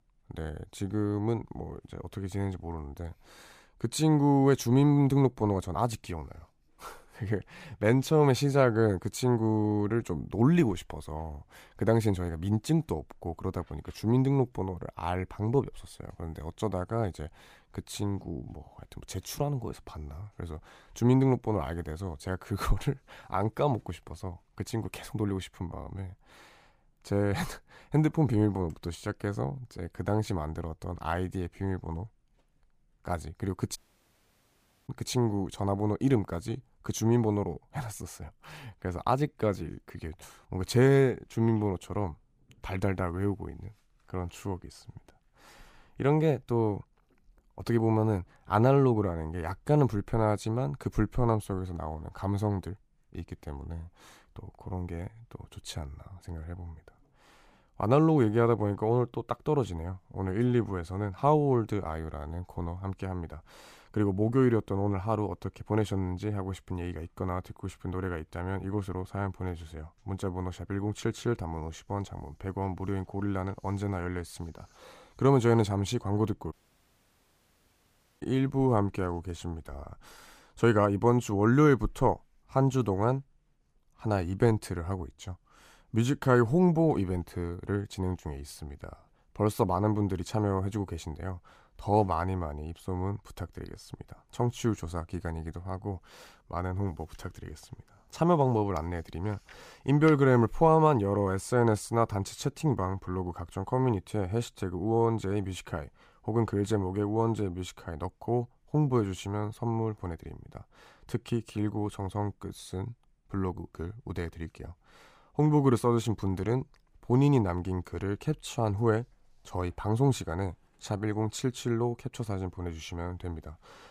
근데 지금은 뭐 이제 어떻게 지내는지 모르는데 그 친구의 주민등록번호가 전 아직 기억나요. 되게 맨 처음에 시작은 그 친구를 좀 놀리고 싶어서 그 당시엔 저희가 민증도 없고 그러다 보니까 주민등록번호를 알 방법이 없었어요. 그런데 어쩌다가 이제 그 친구 뭐 하여튼 제출하는 거에서 봤나? 그래서 주민등록번호를 알게 돼서 제가 그거를 안 까먹고 싶어서 그 친구 계속 놀리고 싶은 마음에. 제 핸드폰 비밀번호부터 시작해서 제그 당시 만들었던 아이디의 비밀번호까지, 그리고 그 친구로 그 친구 전화번호 이름까지 그 주민번호로 해놨었어요. 그래서 아직까지 그게 뭔가 제 주민번호처럼 달달달 외우고 있는 그런 추억이 있습니다. 이런 게또 어떻게 보면은 아날로그라는 게 약간은 불편하지만 그 불편함 속에서 나오는 감성들이 있기 때문에 또 그런 게또 좋지 않나 생각을 해봅니다. 아날로그 얘기하다 보니까 오늘 또딱 떨어지네요. 오늘 1, 2부에서는 하우 r 드 아이유라는 코너 함께 합니다. 그리고 목요일이었던 오늘 하루 어떻게 보내셨는지 하고 싶은 얘기가 있거나 듣고 싶은 노래가 있다면 이곳으로 사연 보내주세요. 문자번호 샵 1077, 담은 5 0원 장문 100원 무료인 고릴라는 언제나 열려 있습니다. 그러면 저희는 잠시 광고 듣고 올게요. 원제의뮤지카이 1부 함께 하고 계십니다. 저희가 이번 주 월요일부터 한주 동안 하나의 이벤트를 하고 있죠. 뮤지카이 홍보 이벤트를 진행 중에 있습니다. 벌써 많은 분들이 참여해 주고 계신데요. 더 많이 많이 입소문 부탁드리겠습니다. 청취율 조사 기간이기도 하고 많은 홍보 부탁드리겠습니다. 참여 방법을 안내해 드리면 인별그램을 포함한 여러 SNS나 단체 채팅방, 블로그 각종 커뮤니티에 해시태그 우원재의 뮤지카이 혹은 글 제목에 우원재의 뮤지카이 넣고 홍보해 주시면 선물 보내드립니다. 특히 길고 정성 끝은 블로그 글 우대해 드릴게요. 홍보글을 써주신 분들은 본인이 남긴 글을 캡처한 후에 저희 방송 시간에 샵1077로 캡처 사진 보내주시면 됩니다.